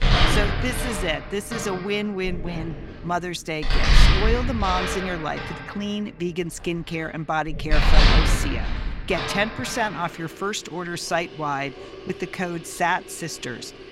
So this is it. This is a win-win-win Mother's Day gift. Spoil the moms in your life with clean vegan skincare and body care from OSEA. Get 10% off your first order site wide with the code Sisters